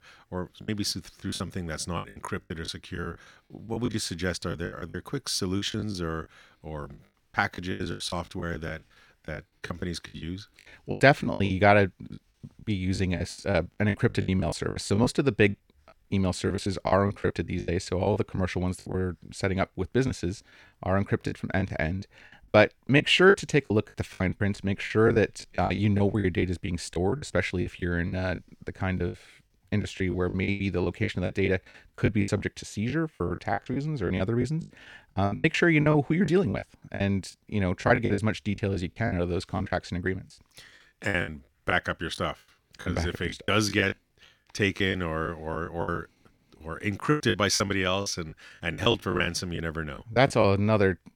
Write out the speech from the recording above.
or maybe through something that's not encrypted or secure? What would you suggest? Are there are there quick solutions or or packages or software that that companies could use? Well, definitely, you got to be using a, uh, an encrypted email service. So most of the big email services are encrypted these days so all the commercial ones that we're setting up with businesses are encrypted from end to end but make sure to take a look at the fine prints make sure that uh, you know where your data is being stored especially if you're in uh, the kind of industry where maybe the location of that data could be subject to seizure for tax reasons or any other reasons um, make sure you know who you're dealing with and you know try to get as much detail as you can out of those contracts and agreements and back up your stuff because if it does stuff. get taken or, or or or encrypted by somebody else and and held for ransom you never know that's all another